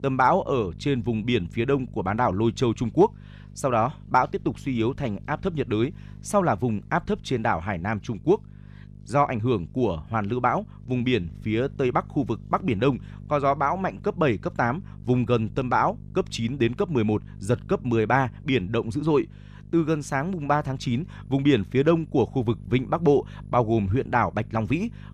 tầm báo ở trên vùng biển phía đông của bán đảo Lôi Châu Trung Quốc sau đó bão tiếp tục suy yếu thành áp thấp nhiệt đới, sau là vùng áp thấp trên đảo Hải Nam Trung Quốc. Do ảnh hưởng của hoàn lưu bão, vùng biển phía tây bắc khu vực Bắc Biển Đông có gió bão mạnh cấp 7, cấp 8, vùng gần tâm bão cấp 9 đến cấp 11, giật cấp 13, biển động dữ dội. Từ gần sáng mùng 3 tháng 9, vùng biển phía đông của khu vực Vịnh Bắc Bộ, bao gồm huyện đảo Bạch Long Vĩ,